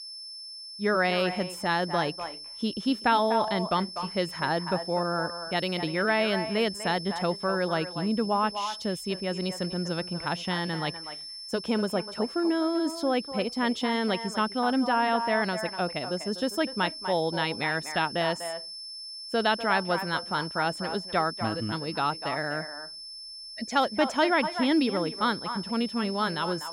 uray had said like he he fell and bumped his head before getting into uray And they had said to Topher, like, you need to watch to see if he has any symptoms of a concussion and like so Kim was like, Topher knows to like pay attention. Like he's not gonna let him die out there. And I was like, Okay, this is just like my full nightmare status. So that drive wasn't that fun for us, and it was dark by mm-hmm. the time we got there. But tell but Telluride can be really fun. Like in 2021, that was